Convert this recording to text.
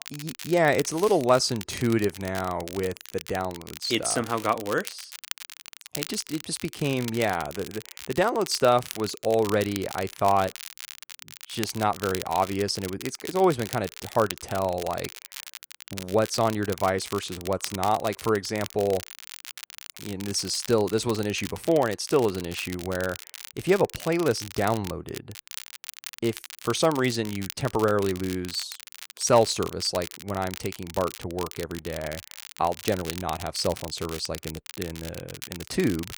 yeah, it's a little less intuitive now with the downloads. It somehow got worse it just it just became yeah the, the the download stuff was already i thought just not very obvious and it was it's, it's always been kind of hard to tell like what's on your device versus what's not like for example and this is still this was an issue before and it still is an issue where if you have a playlist downloaded if for some reason you temporarily lose cell service like when i'm taking bart to work every day I'll generally not have cell phone service like in the in the in the tube.